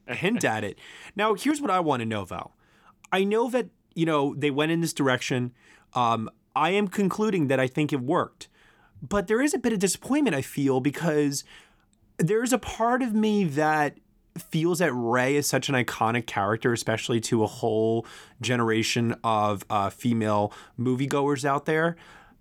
hint at it." Now, here's what I want to know, though. I know that you know they went in this direction. Um, I am concluding that I think it worked but there is a bit of disappointment i feel because there is a part of me that feels that ray is such an iconic character especially to a whole generation of uh, female moviegoers out there